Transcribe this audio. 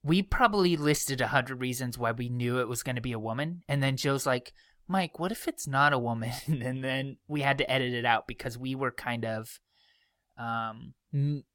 we probably listed hundred reasons why we knew it was going to be a woman. And then Joe's like, Mike, what if it's not a woman? And then we had to edit it out because we were kind of, um,